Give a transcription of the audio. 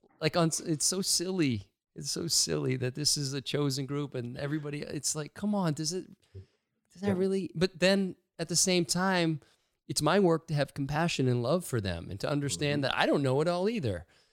like on it's so silly it's so silly that this is a chosen group and everybody it's like come on does it does yeah. that really but then at the same time it's my work to have compassion and love for them and to understand mm-hmm. that i don't know it all either